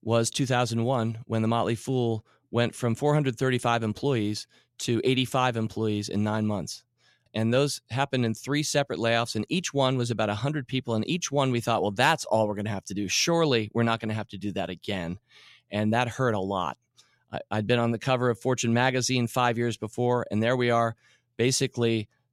was 2001 when the Motley Fool went from 435 employees to 85 employees in nine months and those happened in three separate layoffs and each one was about 100 people and each one we thought well that's all we're going to have to do surely we're not going to have to do that again and that hurt a lot i'd been on the cover of fortune magazine 5 years before and there we are basically